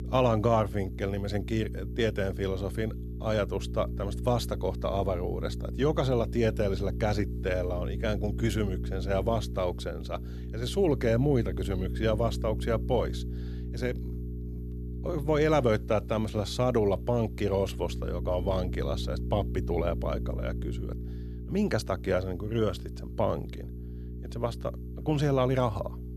Alan Garfinkel nimisen tieteenfilosofin ajatusta tämmöistä vastakohta avaruudesta, että jokaisella tieteellisellä käsitteellä on ikään kuin kysymyksensä ja vastauksensa, ja se sulkee muita kysymyksiä ja vastauksia pois. Ja se voi elävöittää tämmöisellä sadulla pankkirosvosta, joka on vankilassa, ja pappi tulee paikalle ja kysyy, että no, minkä takia sen niin ryöstit sen pankin? Et se vasta, no, kun siellä oli rahaa.